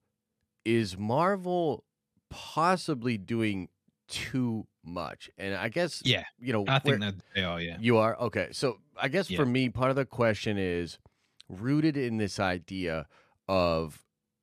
is Marvel possibly doing too much? And I guess yeah, you know, I think that they are, yeah. You are okay. So I guess yeah. for me, part of the question is rooted in this idea of